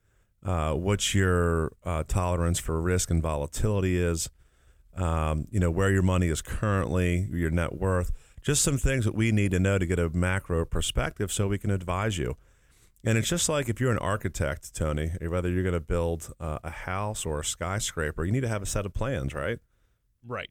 uh, what your uh, tolerance for risk and volatility is, um, you know, where your money is currently, your net worth. Just some things that we need to know to get a macro perspective so we can advise you. And it's just like if you're an architect, Tony, whether you're going to build uh, a house or a skyscraper, you need to have a set of plans, right?